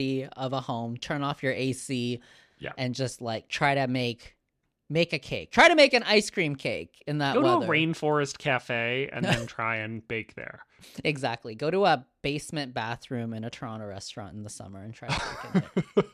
of a home turn off your ac yeah. and just like try to make make a cake try to make an ice cream cake in that Go weather to a rainforest cafe and then try and bake there Exactly. Go to a basement bathroom in a Toronto restaurant in the summer and try to. In